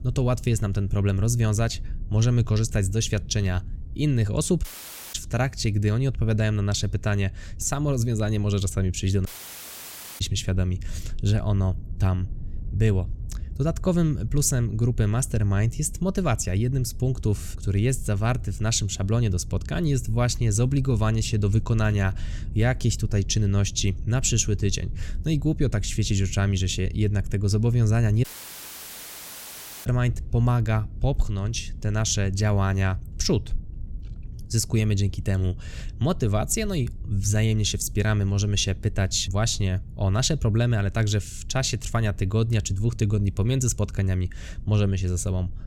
no to łatwiej jest nam ten problem rozwiązać. Możemy korzystać z doświadczenia innych osób, też w trakcie, gdy oni odpowiadają na nasze pytanie, samo rozwiązanie może czasami przyjść do naszej byliśmy świadomi, że ono tam było. Dodatkowym plusem grupy Mastermind jest motywacja. Jednym z punktów, który jest zawarty w naszym szablonie do spotkań jest właśnie zobligowanie się do wykonania jakiejś tutaj czynności na przyszły tydzień. No i głupio tak świecić oczami, że się jednak tego zobowiązania nie Mastermind pomaga popchnąć te nasze działania w przód. Zyskujemy dzięki temu motywację, no i wzajemnie się wspieramy. Możemy się pytać właśnie o nasze problemy, ale także w czasie trwania tygodnia czy dwóch tygodni pomiędzy spotkaniami możemy się ze sobą